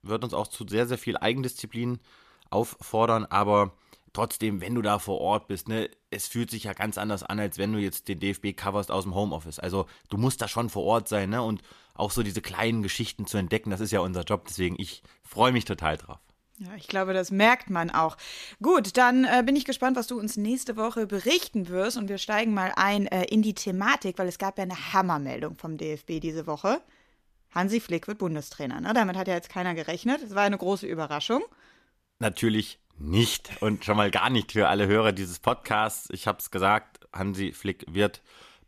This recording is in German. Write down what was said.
wird uns auch zu sehr sehr viel Eigendisziplin auffordern, aber trotzdem, wenn du da vor Ort bist, ne, es fühlt sich ja ganz anders an, als wenn du jetzt den DFB coverst aus dem Homeoffice. Also, du musst da schon vor Ort sein, ne, und auch so diese kleinen Geschichten zu entdecken, das ist ja unser Job, deswegen ich freue mich total drauf. Ja, ich glaube, das merkt man auch. Gut, dann äh, bin ich gespannt, was du uns nächste Woche berichten wirst und wir steigen mal ein äh, in die Thematik, weil es gab ja eine Hammermeldung vom DFB diese Woche. Hansi Flick wird Bundestrainer. Ne, damit hat ja jetzt keiner gerechnet. Es war eine große Überraschung. Natürlich nicht und schon mal gar nicht für alle Hörer dieses Podcasts. Ich habe es gesagt: Hansi Flick wird